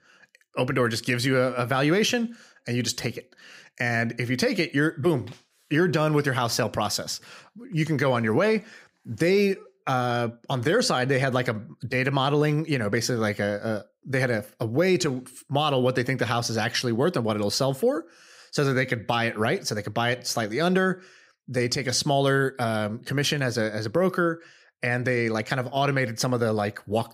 opendoor just gives you a valuation and you just take it and if you take it you're boom you're done with your house sale process you can go on your way they uh, on their side they had like a data modeling you know basically like a, a they had a, a way to model what they think the house is actually worth and what it'll sell for so that they could buy it right so they could buy it slightly under they take a smaller um, commission as a, as a broker and they like kind of automated some of the like